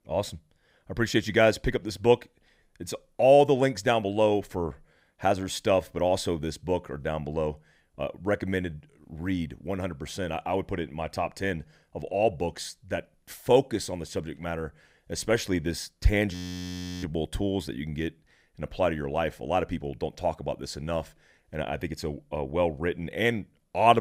Awesome, I appreciate you guys. Pick up this book. It's all the links down below for hazard stuff, but also this book are down below. Uh, recommended read, one hundred percent. I would put it in my top ten of all books that focus on the subject matter, especially this tangible tools that you can get and apply to your life. A lot of people don't talk about this enough, and I think it's a, a well written and